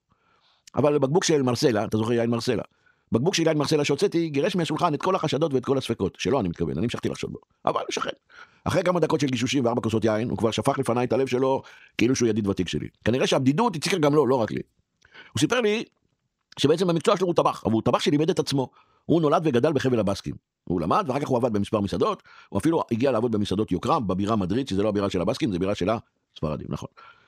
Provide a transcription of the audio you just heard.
אבל בקבוק של מרסלה, אתה זוכר יין מרסלה, בקבוק של יין מרסלה שהוצאתי, גירש מהשולחן את כל החשדות ואת כל הספקות, שלא אני מתכוון, אני המשכתי לחשוד בו, אבל הוא שכן. אחרי כמה דקות של גישושים וארבע כוסות יין, הוא כבר שפך לפניי את הלב שלו, כאילו שהוא ידיד ותיק שלי. כנראה שהבדידות הציקה גם לו, לא רק לי. הוא סיפר לי, שבעצם המקצוע שלו הוא טבח, אבל הוא טבח שלימד את עצמו. הוא נולד וגדל בחבל הבסקים. הוא למד, ואחר כך הוא עבד במספר מסעדות, הוא אפילו הגיע לעבוד במסעדות יוקרה, בבירה מדריד, שזה לא הבירה של הבסקים, זה בירה של הספרדים, נכון.